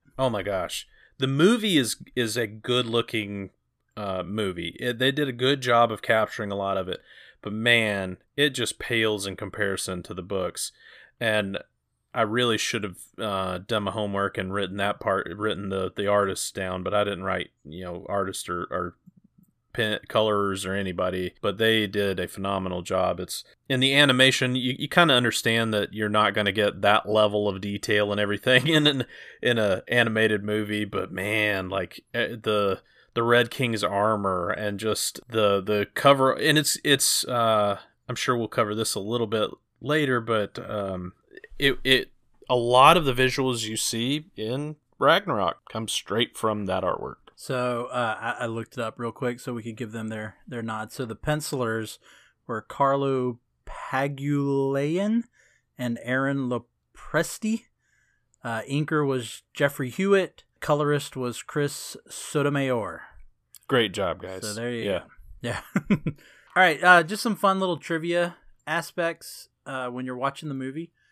oh my gosh the movie is is a good looking uh movie it, they did a good job of capturing a lot of it but man it just pales in comparison to the books and i really should have uh done my homework and written that part written the the artists down but i didn't write you know artists or, or colors or anybody but they did a phenomenal job it's in the animation you, you kind of understand that you're not going to get that level of detail and everything in an in an animated movie but man like the the red king's armor and just the the cover and it's it's uh i'm sure we'll cover this a little bit later but um it, it a lot of the visuals you see in ragnarok come straight from that artwork so, uh, I-, I looked it up real quick so we could give them their, their nods. So, the pencilers were Carlo Pagulayan and Aaron Lopresti. Inker uh, was Jeffrey Hewitt. Colorist was Chris Sotomayor. Great job, guys. So, there you yeah. go. Yeah. All right. Uh, just some fun little trivia aspects uh, when you're watching the